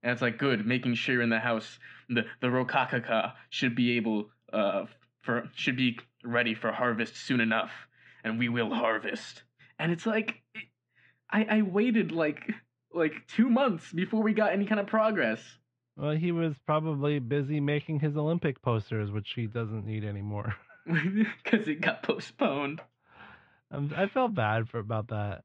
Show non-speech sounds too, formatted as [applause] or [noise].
and it's like good, making sure you're in the house. the The rokakaka should be able, uh, for should be ready for harvest soon enough, and we will harvest. And it's like, it, I I waited like like two months before we got any kind of progress. Well, he was probably busy making his Olympic posters, which he doesn't need anymore because [laughs] [laughs] it got postponed. I'm, I felt bad for about that